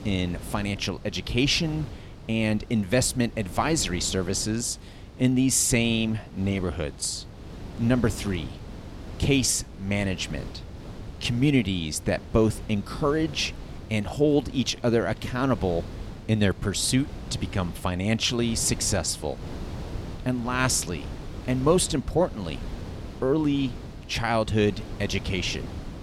in financial education and investment advisory services in these same neighborhoods. Number three, case management. Communities that both encourage and hold each other accountable in their pursuit to become financially successful. And lastly, and most importantly, early childhood education.